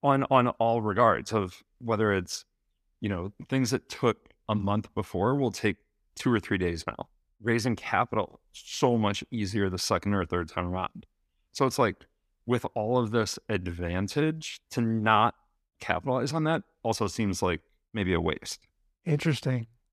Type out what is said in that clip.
on on all regards of whether it's you know things that took a month before will take two or three days now raising capital so much easier the second or third time around so it's like with all of this advantage to not capitalize on that also seems like maybe a waste Interesting.